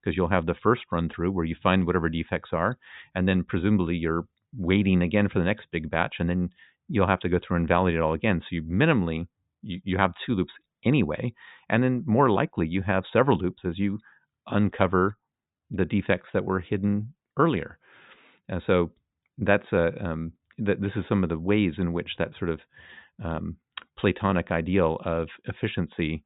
Because you'll have the first run through where you find whatever defects are, and then presumably you're waiting again for the next big batch, and then you'll have to go through and validate it all again. So you minimally you, you have two loops anyway, and then more likely you have several loops as you uncover the defects that were hidden earlier. And so that's a um, that this is some of the ways in which that sort of um, platonic ideal of efficiency